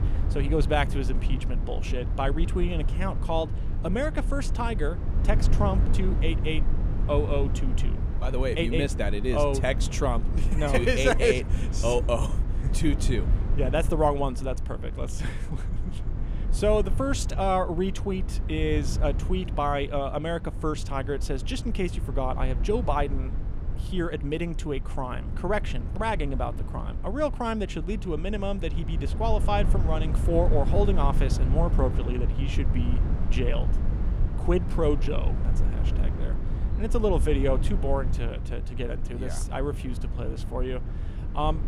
So he goes back to his impeachment bullshit by retweeting an account called America First Tiger text Trump to 288- eight. Oh, oh, two, two. By the way, if a- you a- missed that, it is oh, text Trump. No, 0022. a- a- oh, oh, yeah, that's the wrong one. So that's perfect. Let's. so the first uh, retweet is a tweet by uh, America First Tiger. It says, "Just in case you forgot, I have Joe Biden here admitting to a crime. Correction: bragging about the crime. A real crime that should lead to a minimum that he be disqualified from running for or holding office, and more appropriately, that he should be jailed." Quid Pro Joe, that's a hashtag there. Mm-hmm. And it's a little video too boring to, to, to get into. this yeah. I refuse to play this for you. Um,